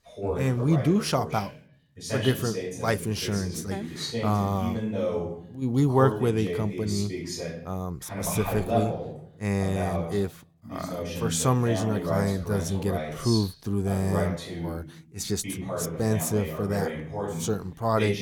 and we do shop out. For different life insurance, okay. like um, we, we work with a company um, specifically, and if uh, for some reason our client doesn't get approved through them, or it's just too expensive for that certain product,